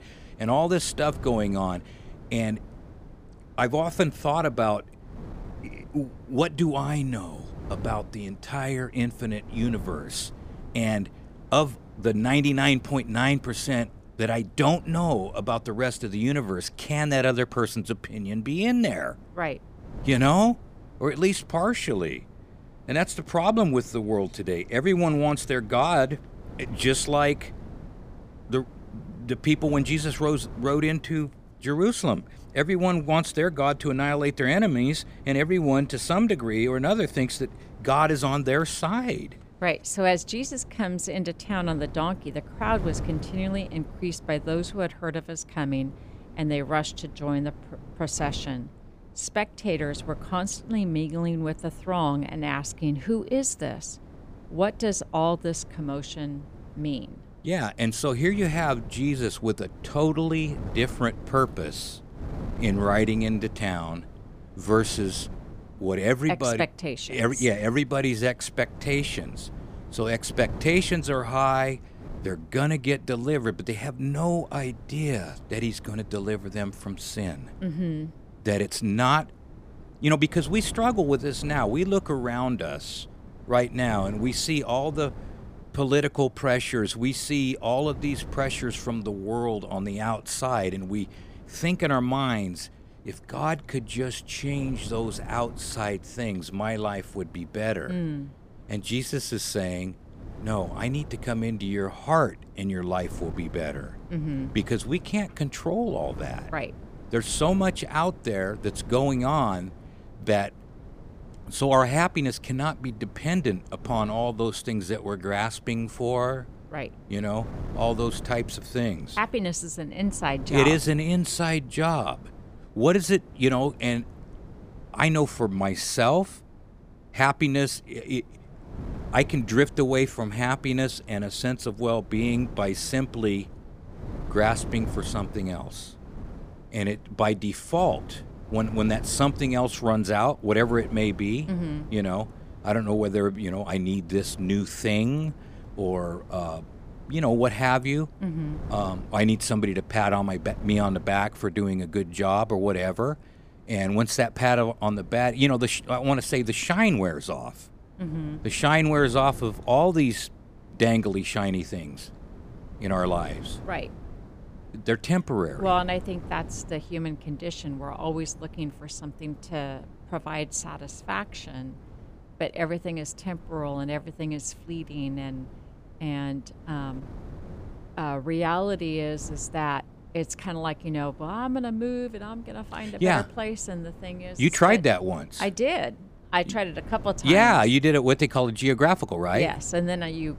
and all this stuff going on. And I've often thought about what do I know about the entire infinite universe? And of the 99.9%. That I don't know about the rest of the universe, can that other person's opinion be in there? Right. You know, or at least partially. And that's the problem with the world today. Everyone wants their God, just like the, the people when Jesus rose, rode into Jerusalem. Everyone wants their God to annihilate their enemies, and everyone, to some degree or another, thinks that God is on their side. Right. So as Jesus comes into town on the donkey, the crowd was continually increased by those who had heard of his coming, and they rushed to join the pr- procession. Spectators were constantly mingling with the throng and asking, Who is this? What does all this commotion mean? Yeah. And so here you have Jesus with a totally different purpose in riding into town versus. What everybody expectations. Every, yeah, everybody's expectations. So expectations are high. They're going to get delivered, but they have no idea that he's going to deliver them from sin. Mm-hmm. That it's not, you know, because we struggle with this now. We look around us right now and we see all the political pressures. We see all of these pressures from the world on the outside and we think in our minds, if God could just change those outside things, my life would be better. Mm. And Jesus is saying, "No, I need to come into your heart and your life will be better." Mm-hmm. Because we can't control all that. Right. There's so much out there that's going on that so our happiness cannot be dependent upon all those things that we're grasping for. Right. You know, all those types of things. Happiness is an inside job. It is an inside job what is it you know and i know for myself happiness it, i can drift away from happiness and a sense of well-being by simply grasping for something else and it by default when when that something else runs out whatever it may be mm-hmm. you know i don't know whether you know i need this new thing or uh you know what have you? Mm-hmm. Um, I need somebody to pat on my be- me on the back for doing a good job or whatever. And once that pat on the back, you know, the sh- I want to say the shine wears off. Mm-hmm. The shine wears off of all these dangly shiny things in our lives. Right. They're temporary. Well, and I think that's the human condition. We're always looking for something to provide satisfaction, but everything is temporal and everything is fleeting and. And um, uh, reality is is that it's kind of like, you know, well, I'm going to move and I'm going to find a yeah. better place. And the thing is, you that tried that once. I did. I tried it a couple of times. Yeah, you did it what they call a geographical, right? Yes. And then you